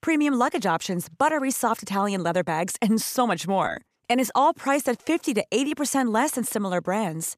premium luggage options, buttery soft Italian leather bags, and so much more. And is all priced at 50 to 80% less than similar brands.